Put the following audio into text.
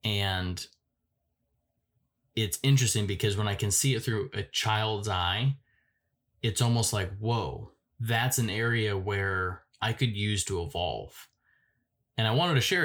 and it's interesting because when i can see it through a child's eye it's almost like whoa that's an area where i could use to evolve and i wanted to